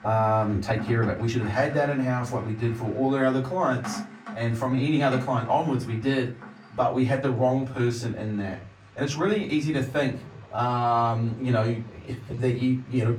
um, take care of it. We should have had that in house, like we did for all our other clients, and from any other client onwards, we did. But we had the wrong person in that. And it's really easy to think, um, you know, that you, you know,